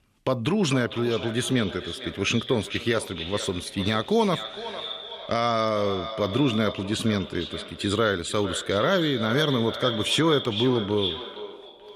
Под дружные аплодисменты, так сказать, вашингтонских ястребов, в особенности и неаконов, а под аплодисменты, так сказать, Израиля, Саудовской Аравии, наверное, вот как бы все это было бы